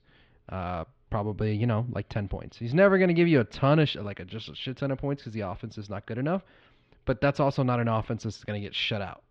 probably you know like ten points. He's never going to give you a ton of sh- like a, just a shit ton of points because the offense is not good enough. But that's also not an offense that's going to get shut out.